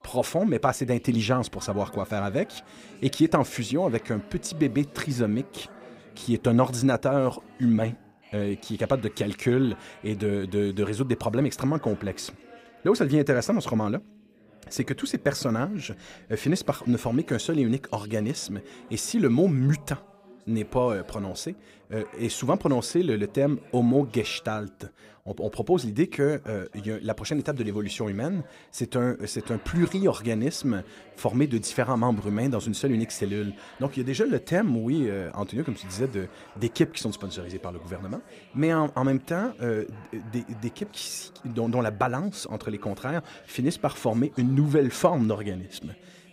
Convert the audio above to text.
profond, mais pas assez d'intelligence pour savoir quoi faire avec, et qui est en fusion avec un petit bébé trisomique qui est un ordinateur humain. Euh, qui est capable de calcul et de, de, de résoudre des problèmes extrêmement complexes. Là où ça devient intéressant dans ce roman-là, c'est que tous ces personnages euh, finissent par ne former qu'un seul et unique organisme, et si le mot mutant, n'est pas euh, prononcé, euh, est souvent prononcé le, le thème homo-gestalt. On, on propose l'idée que euh, y a, la prochaine étape de l'évolution humaine, c'est un, c'est un pluriorganisme formé de différents membres humains dans une seule unique cellule. Donc il y a déjà le thème, oui, euh, Antonio, comme tu disais, de, d'équipes qui sont sponsorisées par le gouvernement, mais en, en même temps, euh, d'équipes qui, qui, dont, dont la balance entre les contraires finissent par former une nouvelle forme d'organisme.